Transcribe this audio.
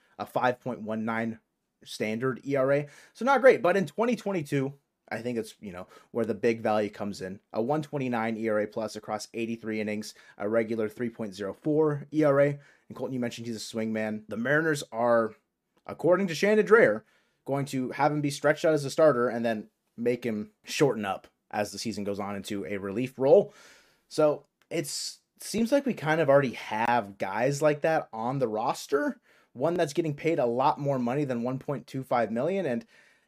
a 5.19 standard ERA. So not great. But in 2022, I think it's, you know, where the big value comes in. A 129 ERA plus across 83 innings, a regular 3.04 ERA. And Colton, you mentioned he's a swing man. The Mariners are, according to Shannon Dreher, going to have him be stretched out as a starter and then make him shorten up as the season goes on into a relief role. So it's... Seems like we kind of already have guys like that on the roster, one that's getting paid a lot more money than 1.25 million. And,